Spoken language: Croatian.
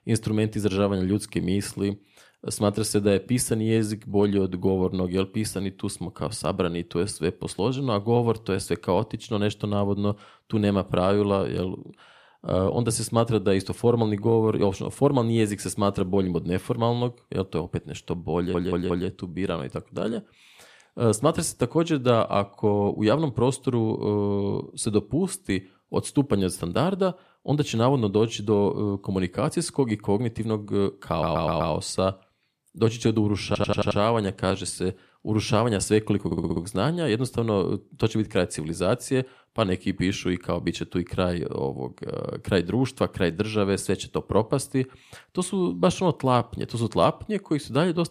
instrument izražavanja ljudske misli. Smatra se da je pisani jezik bolji od govornog, jel pisani tu smo kao sabrani, tu je sve posloženo, a govor to je sve kaotično, nešto navodno, tu nema pravila, jel... Onda se smatra da je isto formalni govor, jel, formalni jezik se smatra boljim od neformalnog, jel to je opet nešto bolje, tu birano i tako dalje. Smatra se također da ako u javnom prostoru se dopusti odstupanje od standarda, onda će navodno doći do komunikacijskog i kognitivnog kaosa. Doći će do urušavanja, kaže se, urušavanja svekolikog znanja. Jednostavno, to će biti kraj civilizacije, pa neki pišu i kao bit će tu i kraj, ovog, kraj društva, kraj države, sve će to propasti. To su baš ono tlapnje. To su tlapnje koji su dalje